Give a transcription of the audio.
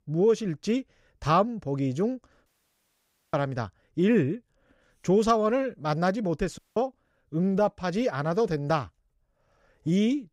무엇일지 다음 보기 중 바랍니다. 1. 조사원을 만나지 못했으므로 응답하지 않아도 된다. 이